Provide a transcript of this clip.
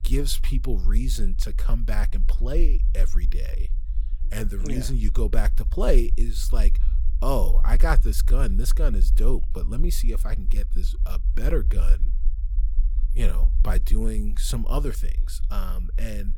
gives people reason to come back and play every day, and the reason yeah. you go back to play is like, oh, I got this gun. This gun is dope, but let me see if I can get this a better gun, you know, by doing some other things. Um, and